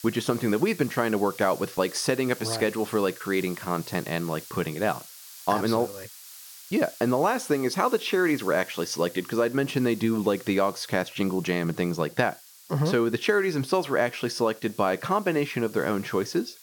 which is something that we've been trying to work out with, like, setting up a right. schedule for, like, creating content and, like, putting it out. Um, Absolutely, yeah and the last thing is how the charities were actually selected because i'd mentioned they do like the oxcast jingle jam and things like that mm-hmm. so the charities themselves were actually selected by a combination of their own choices